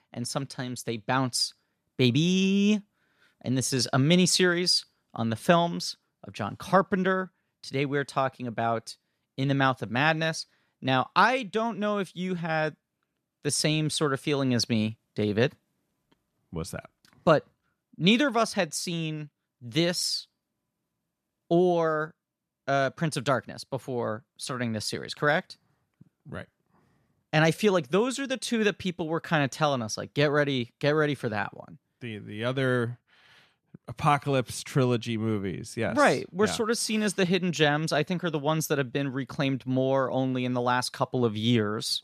and sometimes they bounce, baby. And this is a mini-series on the films of John Carpenter. Today we're talking about In the Mouth of Madness. Now, I don't know if you had the same sort of feeling as me, David. What's that? But Neither of us had seen this or uh, Prince of Darkness before starting this series, correct? Right. And I feel like those are the two that people were kind of telling us, like, get ready, get ready for that one. The the other apocalypse trilogy movies, yes. Right. We're yeah. sort of seen as the hidden gems. I think are the ones that have been reclaimed more only in the last couple of years.